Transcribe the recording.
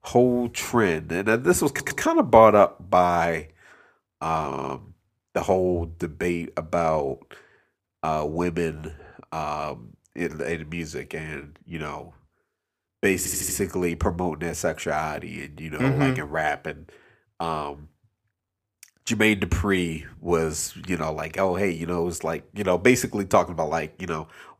whole trend, and this was kind of brought up by um the whole debate about uh women um, in, in music and, you know, basically promoting their sexuality and, you know, mm-hmm. like in rap. And um Jermaine Dupree was, you know, like, oh, hey, you know, it was like, you know, basically talking about, like, you know,